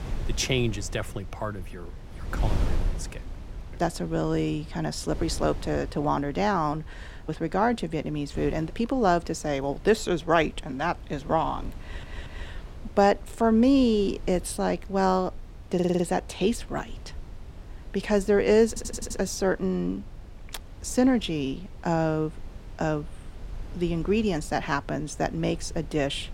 The change is definitely part of your, your culinary landscape. That's a really kind of slippery slope to, to wander down with regard to Vietnamese food. And the people love to say, well, this is right and that is wrong. But for me, it's like, well, does that taste right? Because there is a certain synergy of. of the ingredients that happens that makes a dish